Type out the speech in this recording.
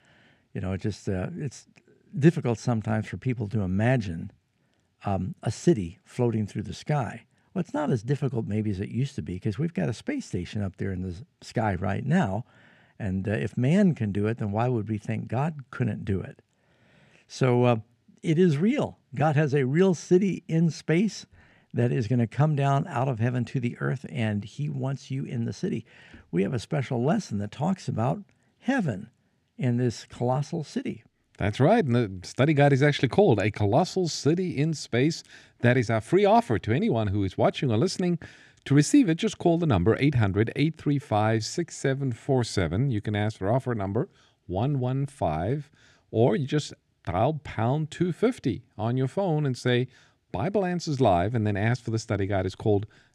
you know it's just uh, it's difficult sometimes for people to imagine um, a city floating through the sky well it's not as difficult maybe as it used to be because we've got a space station up there in the sky right now and uh, if man can do it then why would we think god couldn't do it so uh, it is real god has a real city in space that is going to come down out of heaven to the earth, and he wants you in the city. We have a special lesson that talks about heaven in this colossal city. That's right. And the study guide is actually called A Colossal City in Space. That is a free offer to anyone who is watching or listening. To receive it, just call the number 800 835 6747. You can ask for offer number 115, or you just dial pound 250 on your phone and say, Bible Answers Live, and then ask for the study guide. It's called